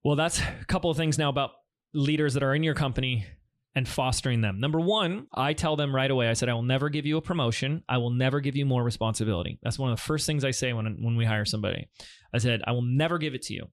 well, that's a couple of things now about. Leaders that are in your company and fostering them. Number one, I tell them right away I said, I will never give you a promotion. I will never give you more responsibility. That's one of the first things I say when, when we hire somebody. I said, I will never give it to you.